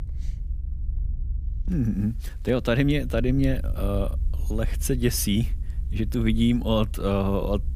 Hmm, tady mě, tady mě uh, lehce děsí, že tu vidím od, uh, od